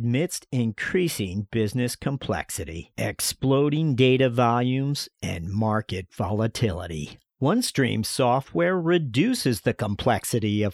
increasing business complexity, exploding data volumes, and market volatility. OneStream software reduces the complexity of